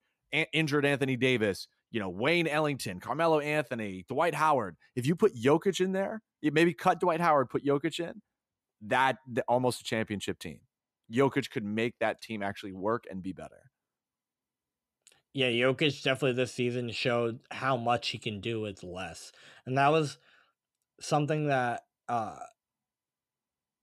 injured Anthony Davis. You know Wayne Ellington, Carmelo Anthony, Dwight Howard. If you put Jokic in there, you maybe cut Dwight Howard, put Jokic in—that almost a championship team. Jokic could make that team actually work and be better. Yeah, Jokic definitely this season showed how much he can do with less, and that was something that